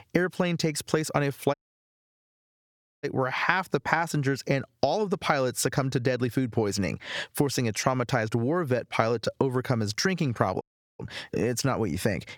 Airplane takes place on a flight where half the passengers and all of the pilots succumb to deadly food poisoning, forcing a traumatized war vet pilot to overcome his drinking problem, it's not what you think,